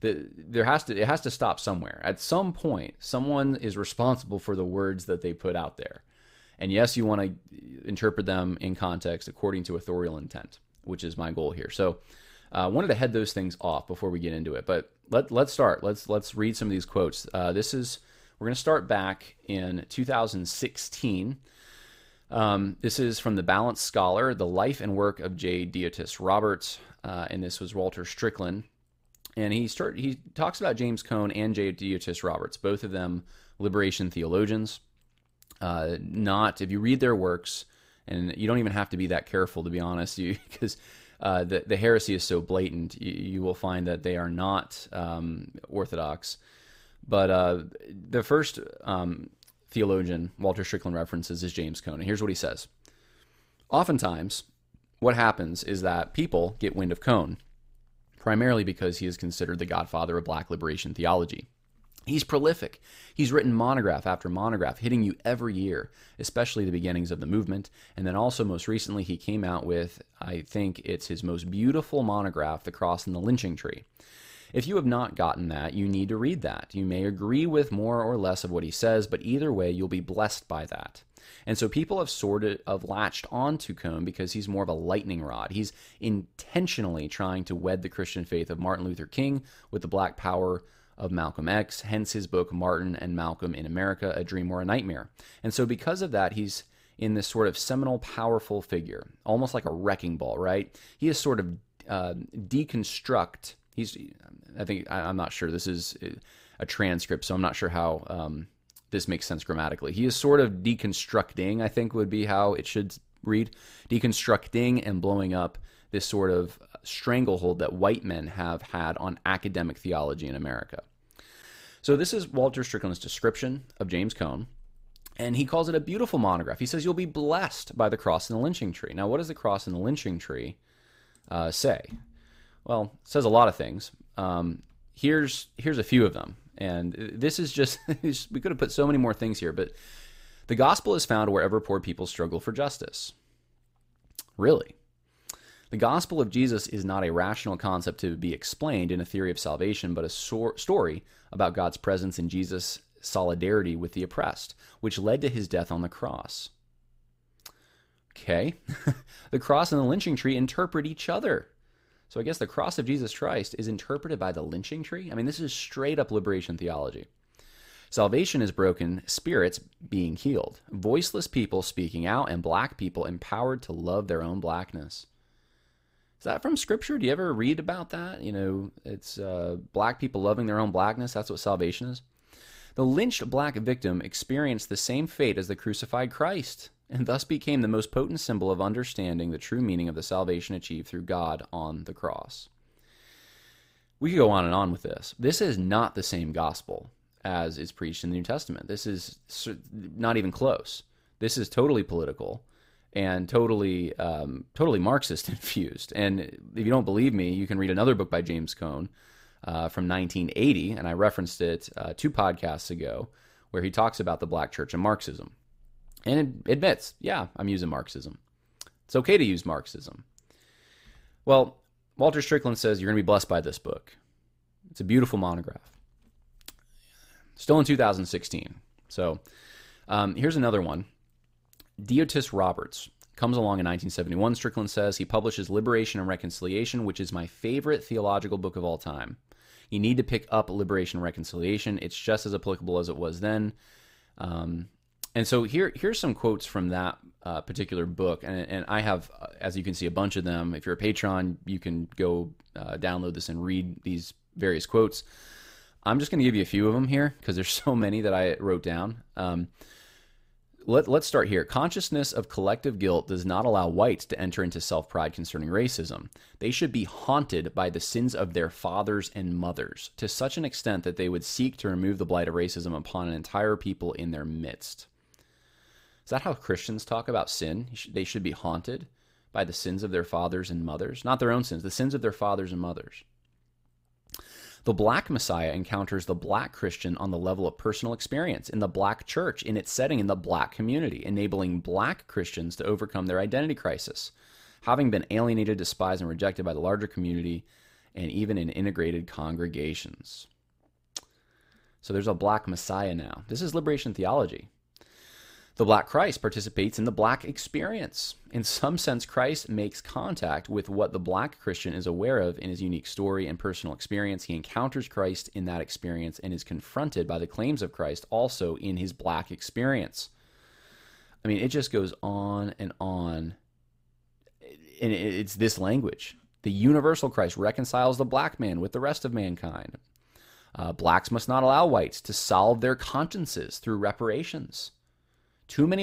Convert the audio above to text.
there has to it has to stop somewhere at some point someone is responsible for the words that they put out there and yes you want to interpret them in context according to authorial intent which is my goal here so I uh, wanted to head those things off before we get into it, but let let's start. Let's let's read some of these quotes. Uh, this is we're going to start back in 2016. Um, this is from the Balanced Scholar, the life and work of J. Deotis Roberts, uh, and this was Walter Strickland, and he start, He talks about James Cohn and J. Deotis Roberts, both of them liberation theologians. Uh, not if you read their works, and you don't even have to be that careful to be honest, because. Uh, the, the heresy is so blatant, you, you will find that they are not um, orthodox. But uh, the first um, theologian Walter Strickland references is James Cone. And here's what he says. Oftentimes, what happens is that people get wind of Cone, primarily because he is considered the godfather of black liberation theology. He's prolific. He's written monograph after monograph, hitting you every year, especially the beginnings of the movement. And then also, most recently, he came out with I think it's his most beautiful monograph, The Cross and the Lynching Tree. If you have not gotten that, you need to read that. You may agree with more or less of what he says, but either way, you'll be blessed by that. And so people have sort of latched on to because he's more of a lightning rod. He's intentionally trying to wed the Christian faith of Martin Luther King with the Black Power of malcolm x hence his book martin and malcolm in america a dream or a nightmare and so because of that he's in this sort of seminal powerful figure almost like a wrecking ball right he is sort of uh, deconstruct he's i think i'm not sure this is a transcript so i'm not sure how um, this makes sense grammatically he is sort of deconstructing i think would be how it should read deconstructing and blowing up this sort of stranglehold that white men have had on academic theology in america so this is walter strickland's description of james cohn and he calls it a beautiful monograph he says you'll be blessed by the cross in the lynching tree now what does the cross in the lynching tree uh, say well it says a lot of things um, here's, here's a few of them and this is just we could have put so many more things here but the gospel is found wherever poor people struggle for justice really the gospel of Jesus is not a rational concept to be explained in a theory of salvation, but a sor- story about God's presence in Jesus' solidarity with the oppressed, which led to his death on the cross. Okay. the cross and the lynching tree interpret each other. So I guess the cross of Jesus Christ is interpreted by the lynching tree? I mean, this is straight up liberation theology. Salvation is broken, spirits being healed, voiceless people speaking out, and black people empowered to love their own blackness. Is that from scripture do you ever read about that you know it's uh, black people loving their own blackness that's what salvation is the lynched black victim experienced the same fate as the crucified christ and thus became the most potent symbol of understanding the true meaning of the salvation achieved through god on the cross we could go on and on with this this is not the same gospel as is preached in the new testament this is not even close this is totally political and totally, um, totally Marxist infused. And if you don't believe me, you can read another book by James Cohn uh, from 1980. And I referenced it uh, two podcasts ago where he talks about the black church and Marxism. And it admits, yeah, I'm using Marxism. It's okay to use Marxism. Well, Walter Strickland says, you're going to be blessed by this book. It's a beautiful monograph. Still in 2016. So um, here's another one. Deotis Roberts comes along in 1971. Strickland says he publishes Liberation and Reconciliation, which is my favorite theological book of all time. You need to pick up Liberation and Reconciliation. It's just as applicable as it was then. Um, and so here here's some quotes from that uh, particular book. And and I have, as you can see, a bunch of them. If you're a patron, you can go uh, download this and read these various quotes. I'm just going to give you a few of them here because there's so many that I wrote down. Um, Let's start here. Consciousness of collective guilt does not allow whites to enter into self pride concerning racism. They should be haunted by the sins of their fathers and mothers to such an extent that they would seek to remove the blight of racism upon an entire people in their midst. Is that how Christians talk about sin? They should be haunted by the sins of their fathers and mothers? Not their own sins, the sins of their fathers and mothers. The black messiah encounters the black Christian on the level of personal experience in the black church, in its setting, in the black community, enabling black Christians to overcome their identity crisis, having been alienated, despised, and rejected by the larger community and even in integrated congregations. So there's a black messiah now. This is liberation theology. The Black Christ participates in the Black experience. In some sense, Christ makes contact with what the Black Christian is aware of in his unique story and personal experience. He encounters Christ in that experience and is confronted by the claims of Christ also in his Black experience. I mean, it just goes on and on. And it's this language: the Universal Christ reconciles the Black man with the rest of mankind. Uh, blacks must not allow whites to solve their consciences through reparations. Too many